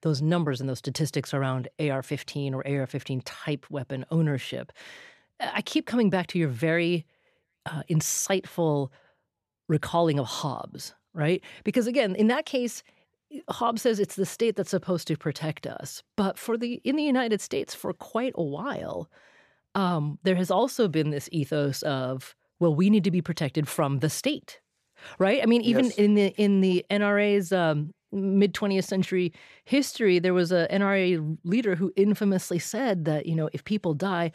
those numbers and those statistics around AR-15 or AR-15 type weapon ownership. I keep coming back to your very. Uh, insightful recalling of Hobbes, right? Because again, in that case, Hobbes says it's the state that's supposed to protect us. But for the in the United States, for quite a while, um, there has also been this ethos of well, we need to be protected from the state, right? I mean, even yes. in the in the NRA's um, mid twentieth century history, there was a NRA leader who infamously said that you know, if people die,